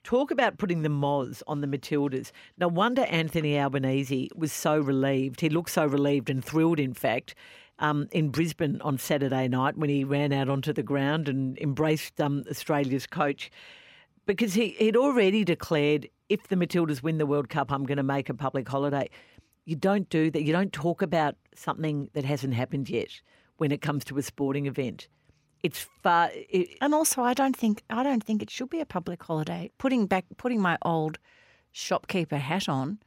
Talk about putting the moths on the Matildas. No wonder Anthony Albanese was so relieved. He looked so relieved and thrilled, in fact, um, in Brisbane on Saturday night when he ran out onto the ground and embraced um, Australia's coach, because he would already declared, "If the Matildas win the World Cup, I'm going to make a public holiday." You don't do that. You don't talk about something that hasn't happened yet. When it comes to a sporting event, it's far. It, and also, I don't think I don't think it should be a public holiday. Putting back, putting my old shopkeeper hat on,